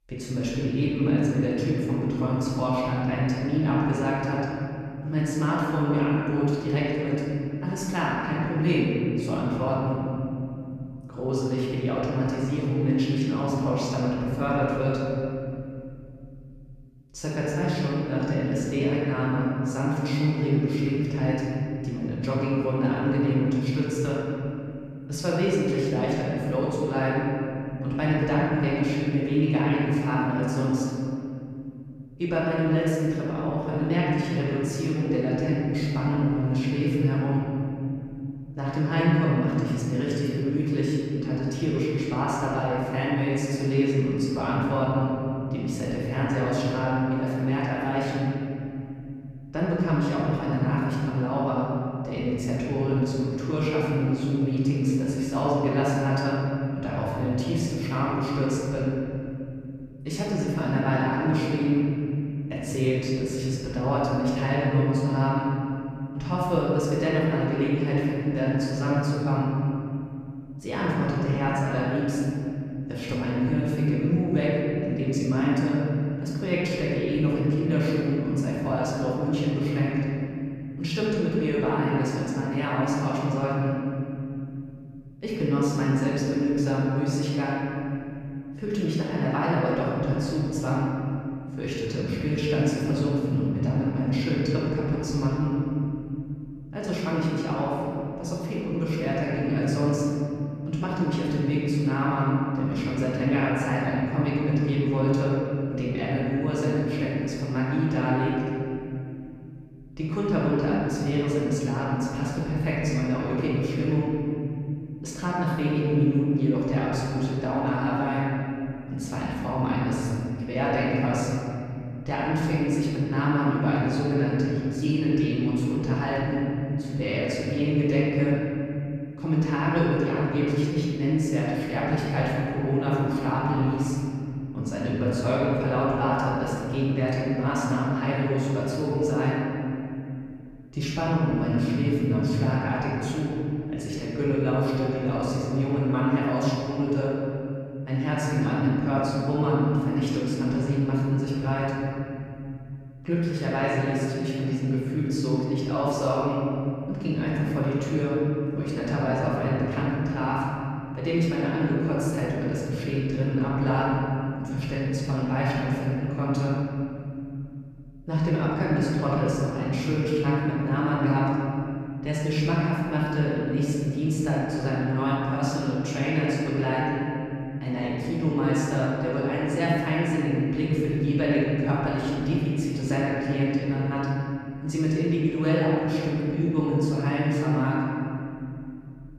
wie zum Beispiel eben, als mir der Typ vom Betreuungsvorstand einen Termin abgesagt hat. Und mein Smartphone mir anbot, direkt mit Alles klar, kein Problem zu antworten. Gruselig, wie die Automatisierung menschlichen Austauschs damit befördert wird. Circa zwei Stunden nach der LSD-Einnahme, sanft schummrige Beschwingtheit, die meine Joggingrunde angenehm unterstützte. Es war wesentlich leichter, im Flow zu bleiben, und meine Gedankengänge schienen mir weniger eingefahren als sonst. Wie bei meinem letzten Trip auch eine merkliche Reduzierung der latenten Spannung um meine Schläfen herum. Nach dem Heimkommen machte ich es mir richtig gemütlich und hatte tierischen Spaß dabei, Fanmails zu lesen und zu beantworten, die mich seit der Fernsehausstrahlung wieder vermehrt erreichen. Dann bekam ich auch noch eine Nachricht von Laura, der Initiatorin des kulturschaffenden Zoom-Meetings, das ich sausen gelassen hatte und daraufhin in tiefste Scham gestürzt bin. Ich hatte sie vor einer Weile angeschrieben erzählt, dass ich es bedauerte, nicht teilgenommen zu haben und hoffe, dass wir dennoch mal Gelegenheit finden werden, zusammenzukommen. Sie antwortete herzallerliebst, erstum einen Hirnfick im Nu weg, indem sie meinte, das Projekt stecke eh noch in Kinderschuhen und sei vorerst nur auf München beschränkt, und stimmte mit mir überein, dass wir uns mal näher austauschen sollten. Ich genoss meinen selbstgenügsamen Müßiggang, fühlte mich nach einer Weile aber doch unter Zugzwang, Fürchtete, im Stillstand zu versumpfen und mir damit meinen schönen Trip kaputt zu machen. Also schwang ich mich auf, was auch viel unbeschwerter ging als sonst, und machte mich auf den Weg zu Naman, der mir schon seit längerer Zeit einen Comic mitgeben wollte, in dem Alan Moore sein Verständnis von Magie darlegt. Die kunterbunte Atmosphäre seines Ladens passte perfekt zu meiner olkigen Stimmung. Es trat nach wenigen Minuten jedoch der absolute Downer herein, und zwar in Form eines Querdenkers der anfing, sich mit Naman über eine sogenannte Hygienedemo zu unterhalten, zu der er zu gehen gedenke, Kommentare über die angeblich nicht nennenswerte Sterblichkeit von Corona vom Stapel ließ und seine Überzeugung verlautbarte, dass die gegenwärtigen Maßnahmen heillos überzogen seien. Die Spannung um meine Schläfen nahm schlagartig zu, als ich der Gülle lauschte, die da aus diesem jungen Mann heraussprudelte, mein Herz fing an, empört zu wummern und Vernichtungsfantasien machten sich breit, Glücklicherweise ließ ich mich von diesem Gefühlssog nicht aufsaugen und ging einfach vor die Tür, wo ich netterweise auf einen Bekannten traf, bei dem ich meine Angekotztheit über das Geschehen drinnen abladen und verständnisvollen Beistand finden konnte. Nach dem Abgang des Trottels noch einen schönen Schnack mit Naman gehabt, der es mir schmackhaft machte, ihn nächsten Dienstag zu seinem neuen Personal Trainer zu begleiten. Ein Aikido-Meister, der wohl einen sehr feinsinnigen Blick für die jeweiligen körperlichen Defizite seiner Klientinnen hat und sie mit individuell abgestimmten Übungen zu heilen vermag,